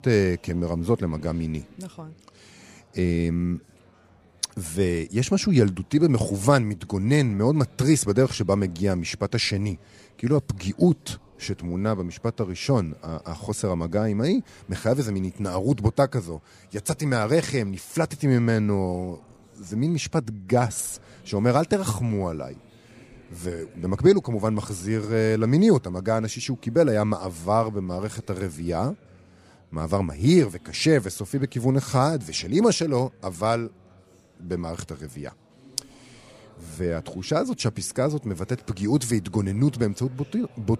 uh, כמרמזות למגע מיני. נכון. Um, ויש משהו ילדותי ומכוון, מתגונן, מאוד מתריס בדרך שבה מגיע המשפט השני. כאילו הפגיעות שתמונה במשפט הראשון, החוסר המגע עם האי, מחייב איזו מין התנערות בוטה כזו. יצאתי מהרחם, נפלטתי ממנו. זה מין משפט גס שאומר, אל תרחמו עליי. ובמקביל, הוא כמובן מחזיר uh, למיניות. המגע האנשי שהוא קיבל היה מעבר במערכת הרבייה. מעבר מהיר וקשה וסופי בכיוון אחד, ושל אימא שלו, אבל במערכת הרבייה. והתחושה הזאת שהפסקה הזאת מבטאת פגיעות והתגוננות באמצעות